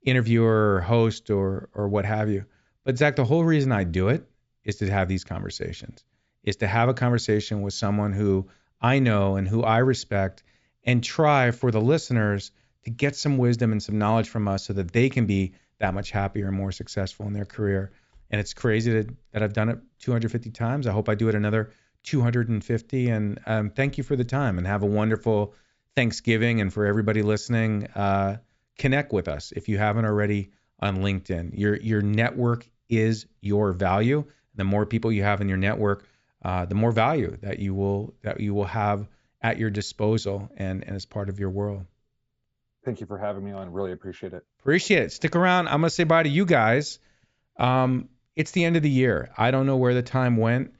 interviewer or host or, or what have you but zach the whole reason i do it is to have these conversations is to have a conversation with someone who i know and who i respect and try for the listeners to get some wisdom and some knowledge from us so that they can be that much happier and more successful in their career and it's crazy that, that i've done it 250 times i hope i do it another 250 and um, thank you for the time and have a wonderful thanksgiving and for everybody listening uh, connect with us if you haven't already on LinkedIn. Your your network is your value. The more people you have in your network, uh the more value that you will that you will have at your disposal and, and as part of your world. Thank you for having me on. Really appreciate it. Appreciate it. Stick around. I'm going to say bye to you guys. Um it's the end of the year. I don't know where the time went.